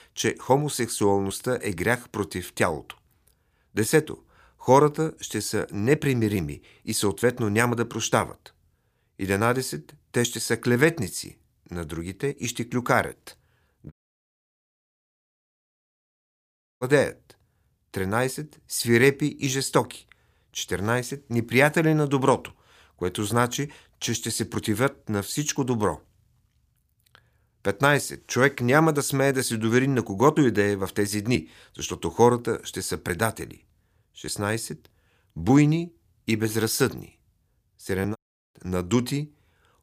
че хомосексуалността е грях против тялото. 10. Хората ще са непримирими и съответно няма да прощават. 11. Те ще са клеветници на другите и ще клюкарят. 12. владеят. 13. Свирепи и жестоки. 14. Неприятели на доброто, което значи, че ще се противят на всичко добро. 15. Човек няма да смее да се довери на когото и да е в тези дни, защото хората ще са предатели. 16. Буйни и безразсъдни. 17. Надути,